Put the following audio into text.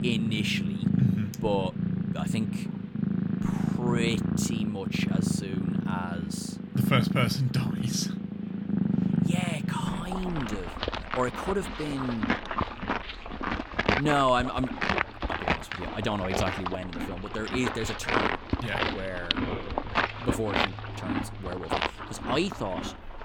initially, mm-hmm. but I think pretty much as soon as. The first person dies. Yeah, kind of. Or it could have been. No, I'm, I'm. I'll be honest with you. I don't know exactly when in the film, but there is. There's a turn. Yeah. Where, before she turns werewolfy, because I thought